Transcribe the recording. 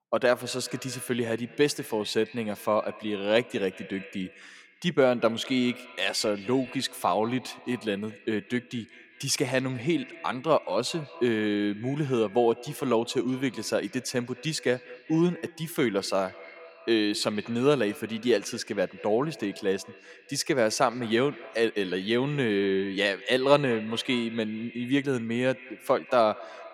Og derfor så skal de selvfølgelig have de bedste forudsætninger for at blive rigtig, rigtig dygtige. De børn, der måske ikke er så logisk fagligt et eller andet øh, dygtige. De skal have nogle helt andre også øh, muligheder, hvor de får lov til at udvikle sig i det tempo, de skal, uden at de føler sig øh, som et nederlag, fordi de altid skal være den dårligste i klassen. De skal være sammen med jævn, eller jævne, eller øh, ja, aldrene måske, men i virkeligheden mere folk, der